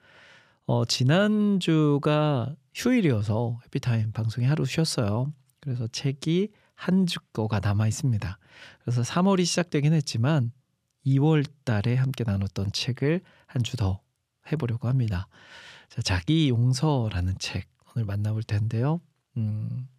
어~ 지난주가 휴일이어서 해피타임 방송이 하루 쉬었어요 그래서 책이 한 주거가 남아 있습니다. 그래서 3월이 시작되긴 했지만 2월 달에 함께 나눴던 책을 한주더해 보려고 합니다. 자, 기 용서라는 책 오늘 만나 볼 텐데요.